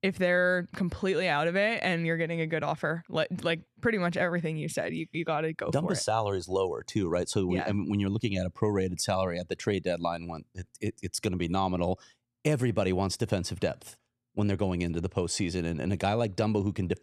if they're completely out of it and you're getting a good offer, like, like pretty much everything you said, you, you got to go Dumba's for it. Dumbo's salary is lower too, right? So when, yeah. I mean, when you're looking at a prorated salary at the trade deadline, one it, it, it's going to be nominal. Everybody wants defensive depth when they're going into the postseason, and and a guy like Dumbo who can